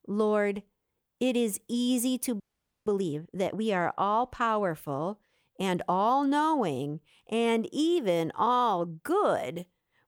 Lord, it is easy to believe that we are all powerful and all knowing and even all good